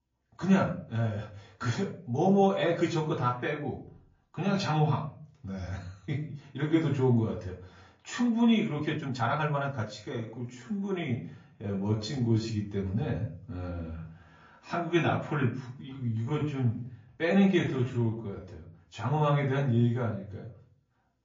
그냥, 예, 그, 뭐뭐에 그전거다 빼고, 그냥 장호항. 네. 이런 게더 좋은 것 같아요. 충분히 그렇게 좀 자랑할 만한 가치가 있고, 충분히 에, 멋진 곳이기 때문에, 에, 한국의 나폴리 북 이거 좀 빼는 게더 좋을 것 같아요. 장호항에 대한 예의가 아닐까요?